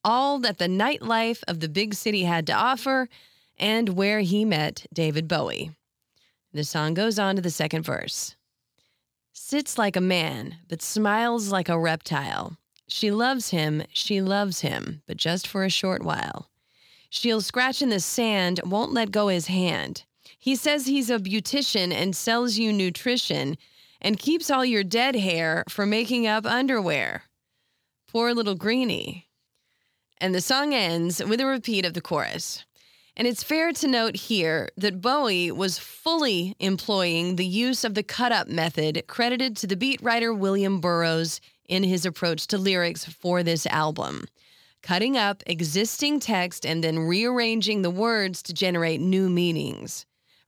all that the nightlife of the big city had to offer and where he met david bowie the song goes on to the second verse sits like a man but smiles like a reptile she loves him she loves him but just for a short while She'll scratch in the sand, won't let go his hand. He says he's a beautician and sells you nutrition and keeps all your dead hair for making up underwear. Poor little greenie. And the song ends with a repeat of the chorus. And it's fair to note here that Bowie was fully employing the use of the cut up method credited to the beat writer William Burroughs in his approach to lyrics for this album cutting up existing text and then rearranging the words to generate new meanings